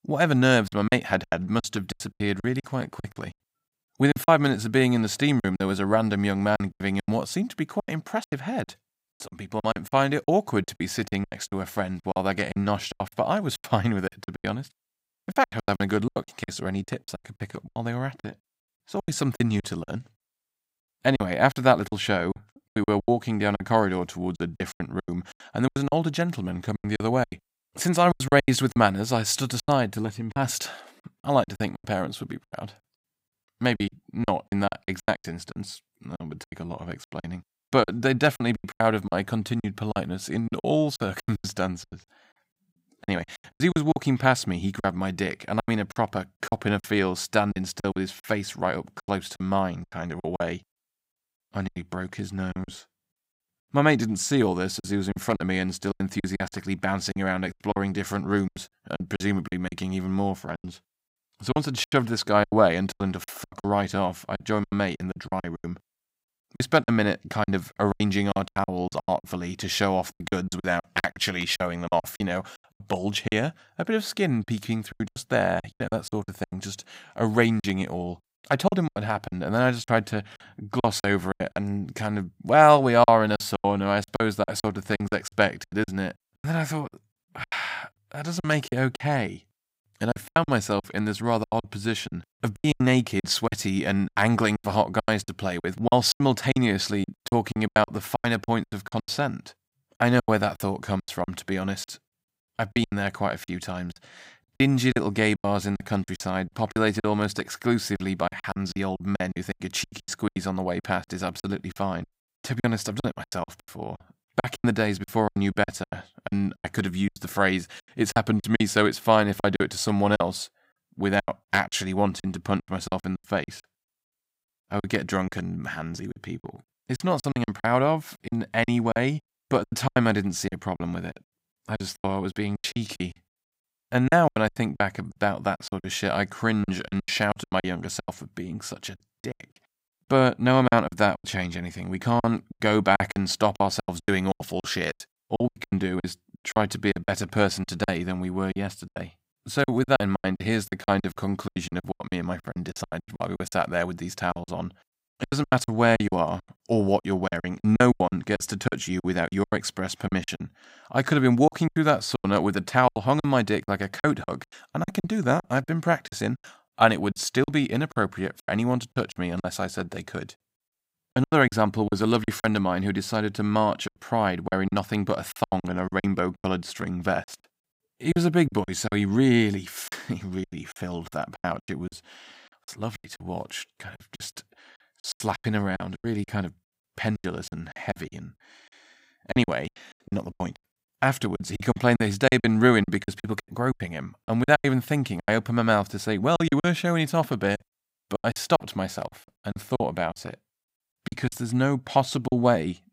whatever nerves my mate had had must have disappeared really quite quickly. Within five minutes of being in the steam room, there was a random young man giving him what seemed to be quite impressive head. Some people might find it awkward to be sitting next to a friend while they're getting noshed off, but I was fine with it, to be honest. In fact, I was having a good look in case there were any tips I could pick up while they were at it. It's always something new to learn. Anyway, after that little show, we were walking down a corridor towards a different room, and there was an older gentleman coming the other way. Since I was raised with manners, I stood aside to let him past. I like to think my parents would be proud. Maybe not in that exact instance. That would take a lot of explaining. But they'd definitely be proud of my continued politeness in all circumstances. Anyway, as he was walking past me, he grabbed my dick, and I mean a proper cop in a field standing still with his face right up close to mine kind of a way. I nearly broke his nose. My mate didn't see all this as he was in front of me and still enthusiastically bouncing around exploring different rooms, and presumably making even more friends. So, once I'd shoved this guy away and told him to fuck right off, I'd join my mate in the dry room. We spent a minute kind of arranging our towels artfully to show off the goods without actually showing them off. You know, a bulge here, a bit of skin peeking through just there, you know, that sort of thing, just arranging it all. I told him what had happened, and then I just tried to gloss over it and kind of, well, we are in a sauna, I suppose that sort of thing's expected, isn't it? And then I thought, that doesn't make it okay. And I found myself in this rather odd position of being naked, sweaty, and angling for hot guys to play with, while simultaneously talking about the finer points of consent. I know where that thought comes from, to be honest. I've been there quite a few times. Dingy little gay bars in the countryside, populated almost exclusively by handsy old men who think a cheeky squeeze on the way past is absolutely fine. To be honest, I've done it myself before. Back in the days before I knew better, and I could have used the phrase, it's happened to me, so it's fine if I do it to someone else, without actually wanting to punch myself in the face, I would get drunk and handsy with people. It's not something I'm proud of in any way, but at the time I didn't see a problem with it. I just thought I was being cheeky. And now when I think back about that sort of shit, I cringe and shout at my younger self for being such a dick. But no amount of that will change anything. We can't go back and stop ourselves doing awful shit. All we can do is try to be a better person today than we were yesterday. So with that in mind, here's the kind of conclusion of what me and my friend decided while we were sat there with these towels on. It doesn't matter where you are or what you're wearing, no one gets to touch you without your express permission. I could have been walking through that sauna with a towel hung on my dick like a coat hug, and I can do that. I've been practicing. And it would still be inappropriate for anyone to touch me unless I said they could. Another example was a lovely friend of mine who decided to march at Pride, wearing nothing but a thong and a rainbow-colored string vest. He was a big boy, so he really he really filled that pouch. It was, it was lovely to watch, kind of just slapping around, really kind of pendulous and heavy and anyway, not the point. Afterwards, he complained that his day had been ruined because people kept groping him. And without even thinking, I opened my mouth to say, Well, you were showing it off a bit, but I stopped myself and thought about it. Because there's no possible way,